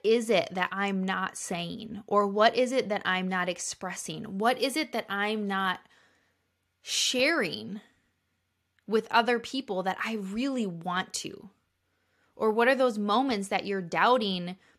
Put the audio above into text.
is it that I'm not saying? Or what is it that I'm not expressing? What is it that I'm not sharing with other people that I really want to? Or what are those moments that you're doubting